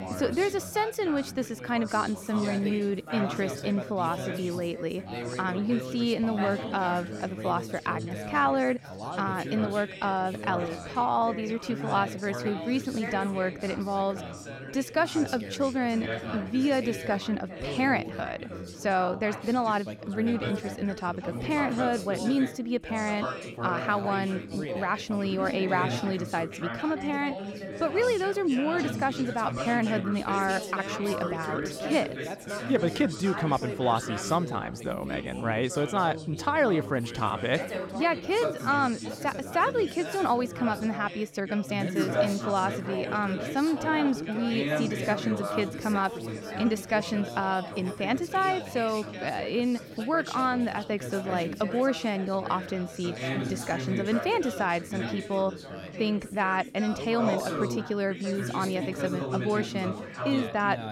So, there's a sense in which this has kind of gotten some renewed interest in philosophy lately. Um, you can see in the work of, of the philosopher Agnes Callard, uh, in the work of L.A. Paul. These are two philosophers who have recently done work that involves discussion of children via discussion of parenthood. So, there's been a lot of renewed interest in the topic of parenthood, what it means to be a parent. Uh, how one rationally or irrationally decides to become a parent. But really, those are more discussions about parenthood than they are actually about kids. Yeah, but kids do come up in philosophy sometimes, though, Megan, right? So it's not entirely a fringe topic. Yeah, kids, um, sa- sadly, kids don't always come up in the happiest circumstances in philosophy. Um, sometimes we see discussions of kids come up in discussions of infanticide so uh, in work on the ethics of like abortion you'll often see discussions of infanticide some people think that an entailment of particular views on the ethics of abortion is that